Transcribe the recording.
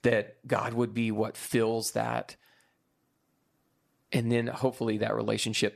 that God would be what fills that. And then hopefully that relationship